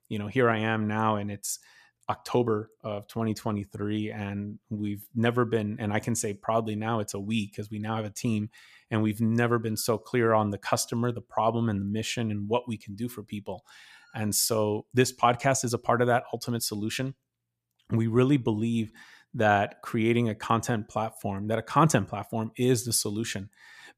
you know here I am now, and it's. October of 2023. And we've never been, and I can say probably now it's a week because we now have a team and we've never been so clear on the customer, the problem, and the mission and what we can do for people. And so this podcast is a part of that ultimate solution. We really believe that creating a content platform, that a content platform is the solution.